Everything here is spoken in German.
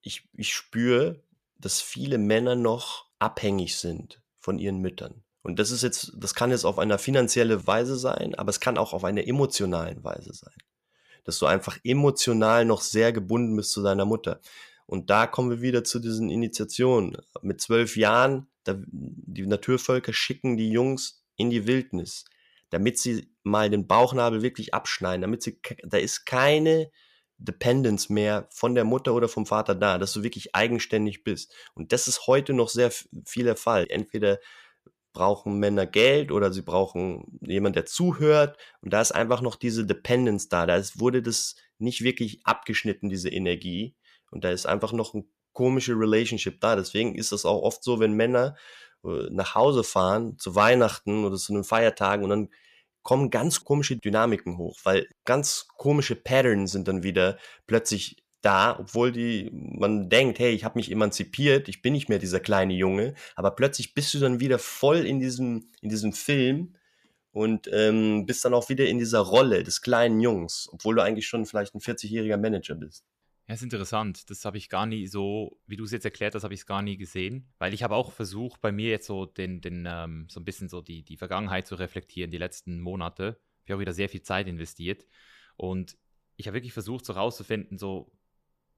ich, ich spüre, dass viele Männer noch abhängig sind von ihren Müttern. Und das ist jetzt, das kann jetzt auf eine finanzielle Weise sein, aber es kann auch auf einer emotionalen Weise sein. Dass du einfach emotional noch sehr gebunden bist zu deiner Mutter. Und da kommen wir wieder zu diesen Initiationen. Mit zwölf Jahren, die Naturvölker schicken die Jungs in die Wildnis. Damit sie mal den Bauchnabel wirklich abschneiden, damit sie, da ist keine Dependence mehr von der Mutter oder vom Vater da, dass du wirklich eigenständig bist. Und das ist heute noch sehr viel der Fall. Entweder brauchen Männer Geld oder sie brauchen jemand, der zuhört. Und da ist einfach noch diese Dependence da. Da wurde das nicht wirklich abgeschnitten, diese Energie. Und da ist einfach noch ein komische Relationship da. Deswegen ist das auch oft so, wenn Männer, nach Hause fahren zu Weihnachten oder zu den Feiertagen und dann kommen ganz komische Dynamiken hoch, weil ganz komische Patterns sind dann wieder plötzlich da, obwohl die man denkt, hey, ich habe mich emanzipiert, ich bin nicht mehr dieser kleine Junge, aber plötzlich bist du dann wieder voll in diesem in diesem Film und ähm, bist dann auch wieder in dieser Rolle des kleinen Jungs, obwohl du eigentlich schon vielleicht ein 40-jähriger Manager bist. Ja, das ist interessant. Das habe ich gar nie so, wie du es jetzt erklärt hast, habe ich es gar nie gesehen. Weil ich habe auch versucht, bei mir jetzt so den, den, ähm, so ein bisschen so die, die Vergangenheit zu reflektieren, die letzten Monate. Ich habe auch wieder sehr viel Zeit investiert. Und ich habe wirklich versucht, so rauszufinden, so